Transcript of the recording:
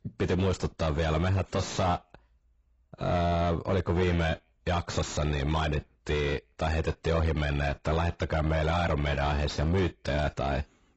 piti muistuttaa vielä. Mehän tuossa, äh, oliko viime jaksossa, niin mainittiin tai heitettiin ohi että lähettäkää meille Aeron aiheisia myyttejä tai